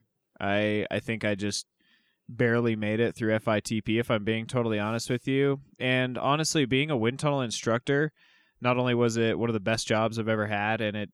I I think I just barely made it through FITP. If I'm being totally honest with you, and honestly, being a wind tunnel instructor, not only was it one of the best jobs I've ever had, and it